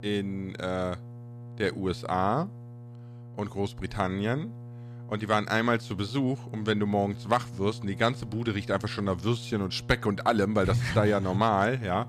in äh, der USA und Großbritannien und die waren einmal zu Besuch, und wenn du morgens wach wirst und die ganze Bude riecht einfach schon nach Würstchen und Speck und allem, weil das ist da ja normal, ja,